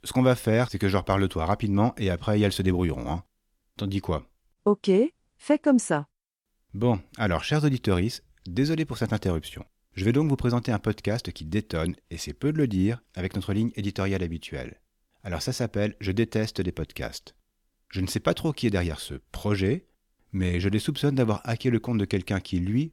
ce qu'on va faire, c'est que je reparle de toi rapidement et après elles se débrouilleront. Hein. T'en dis quoi Ok, fais comme ça. Bon, alors chers auditeuristes, désolé pour cette interruption. Je vais donc vous présenter un podcast qui détonne, et c'est peu de le dire, avec notre ligne éditoriale habituelle. Alors ça s'appelle « Je déteste des podcasts ». Je ne sais pas trop qui est derrière ce « projet ». Mais je les soupçonne d'avoir hacké le compte de quelqu'un qui, lui,